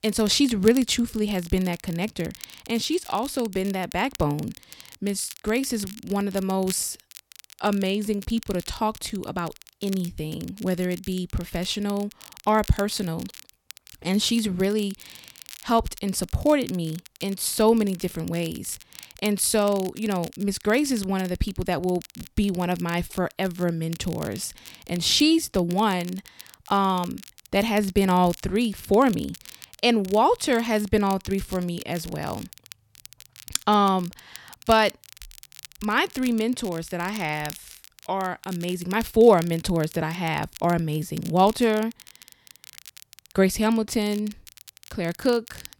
and so she's really truthfully has been that connector and she's also been that backbone. Miss Grace is one of the most amazing people to talk to about anything whether it be professional or personal. And she's really helped and supported me in so many different ways. And so, you know, Miss Grace is one of the people that will be one of my forever mentors and she's the one um that has been all three for me and Walter has been all three for me as well um but my three mentors that I have are amazing my four mentors that I have are amazing Walter Grace Hamilton Claire Cook